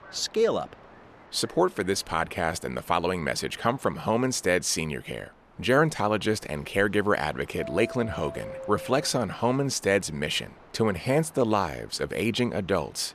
scale up. Support for this podcast and the following message come from Home Instead Senior Care. Gerontologist and caregiver advocate Lakeland Hogan reflects on Home Instead's mission to enhance the lives of aging adults